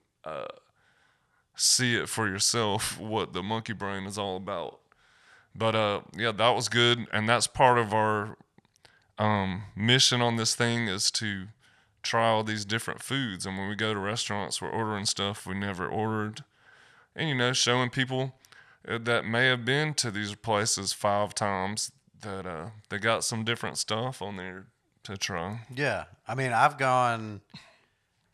Uh, see it for yourself what the monkey brain is all about but uh, yeah that was good and that's part of our um, mission on this thing is to try all these different foods and when we go to restaurants we're ordering stuff we never ordered and you know showing people that may have been to these places five times that uh, they got some different stuff on there to try yeah i mean i've gone